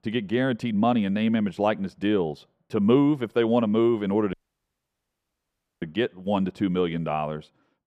to get guaranteed money and name image likeness deals to move if they want to move in order to get one to two million dollars.